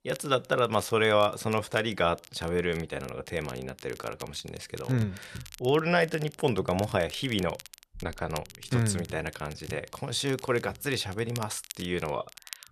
やつだったらまあそれはその2人がしゃべるみたいなのがテーマになってるからかもしれないですけど「うん、オールナイトニッポン」とかもはや日々の中の一つみたいな感じで、うん「今週これがっつり喋ります」っていうのは